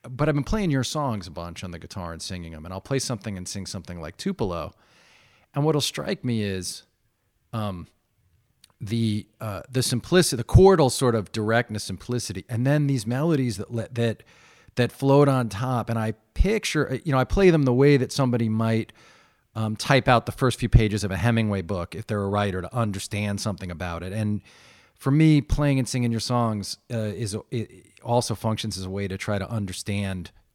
but I've been playing your songs a bunch on the guitar and singing them, and I'll play something and sing something like Tupelo, and what'll strike me is, um, the uh, the simplicity, the chordal sort of directness, simplicity, and then these melodies that let that. That float on top and I picture you know I play them the way that somebody might um, type out the first few pages of a Hemingway book if they're a writer to understand something about it and for me playing and singing your songs uh, is it also functions as a way to try to understand